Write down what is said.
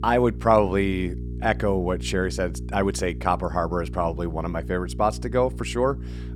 I would probably echo what Sherry said. I would say Copper Harbor is probably one of my favorite spots to go for sure.